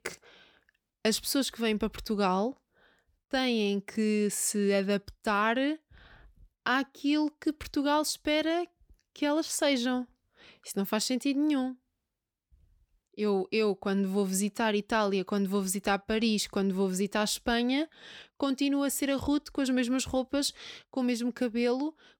que as pessoas que vêm para Portugal têm que se adaptar àquilo que Portugal espera que elas sejam. Isso não faz sentido nenhum. Eu, eu, quando vou visitar Itália, quando vou visitar Paris, quando vou visitar Espanha, continuo a ser a Ruth com as mesmas roupas, com o mesmo cabelo,